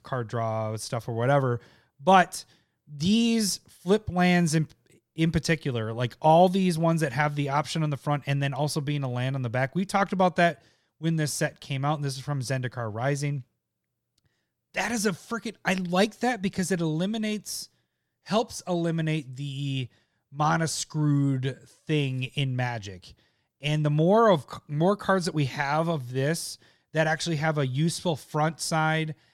card draw stuff or whatever. But these flip lands in, in particular, like all these ones that have the option on the front and then also being a land on the back. We talked about that when this set came out. And this is from Zendikar Rising. That is a freaking. I like that because it eliminates helps eliminate the monoscrewed thing in magic. And the more of more cards that we have of this that actually have a useful front side